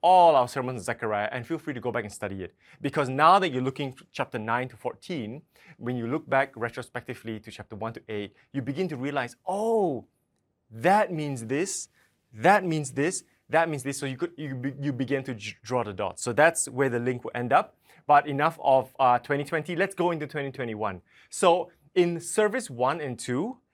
All our sermons of Zechariah, and feel free to go back and study it. Because now that you're looking for chapter 9 to 14, when you look back retrospectively to chapter 1 to 8, you begin to realize, oh, that means this, that means this, that means this. So you, could, you, you begin to j- draw the dots. So that's where the link will end up. But enough of uh, 2020, let's go into 2021. So in service 1 and 2,